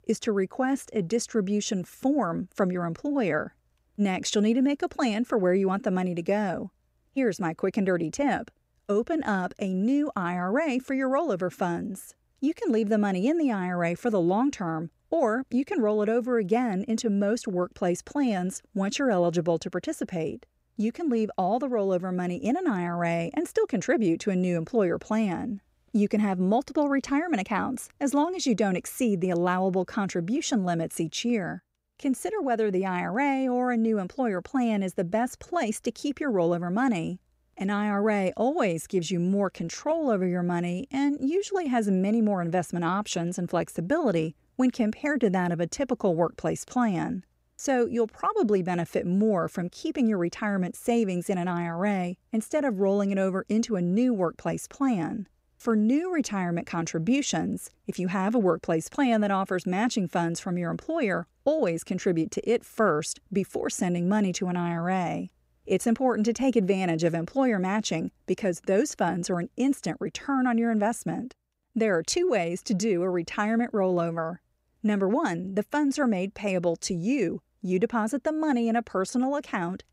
is to request a distribution form from your employer. Next, you'll need to make a plan for where you want the money to go. Here's my quick and dirty tip Open up a new IRA for your rollover funds. You can leave the money in the IRA for the long term, or you can roll it over again into most workplace plans once you're eligible to participate. You can leave all the rollover money in an IRA and still contribute to a new employer plan. You can have multiple retirement accounts as long as you don't exceed the allowable contribution limits each year. Consider whether the IRA or a new employer plan is the best place to keep your rollover money. An IRA always gives you more control over your money and usually has many more investment options and flexibility when compared to that of a typical workplace plan. So, you'll probably benefit more from keeping your retirement savings in an IRA instead of rolling it over into a new workplace plan. For new retirement contributions, if you have a workplace plan that offers matching funds from your employer, always contribute to it first before sending money to an IRA. It's important to take advantage of employer matching because those funds are an instant return on your investment. There are two ways to do a retirement rollover. Number one, the funds are made payable to you. You deposit the money in a personal account